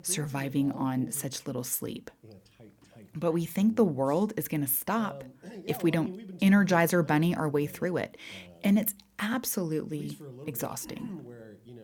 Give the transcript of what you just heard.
surviving on such little sleep. But we think the world is going to stop if we don't energize our bunny our way through it. And it's absolutely exhausting.